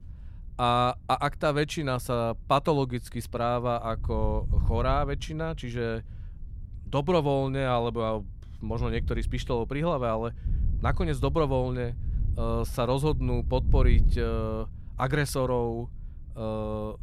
A, a ak tá väčšina sa patologicky správa ako chorá väčšina, čiže dobrovoľne, alebo možno niektorí s pištolou pri hlave, ale nakoniec dobrovoľne e, sa rozhodnú podporiť e, agresorov